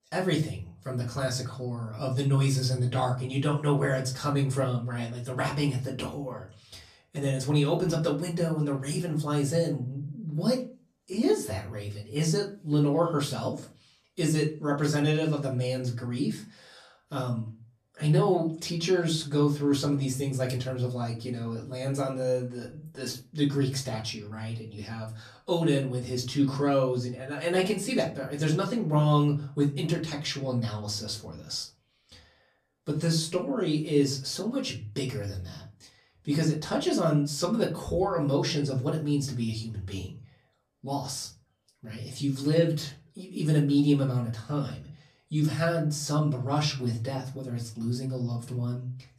everything from the classic horror of the noises in the dark, and you don't know where it's coming from, right? Like the rapping at the door. And then it's when he opens up the window and the raven flies in. What is that raven? Is it Lenore herself? Is it representative of the man's grief? Um, i know teachers go through some of these things like in terms of like you know it lands on the the this, the greek statue right and you have odin with his two crows and, and and i can see that there's nothing wrong with intertextual analysis for this but the story is so much bigger than that because it touches on some of the core emotions of what it means to be a human being loss right if you've lived even a medium amount of time You've had some brush with death, whether it's losing a loved one,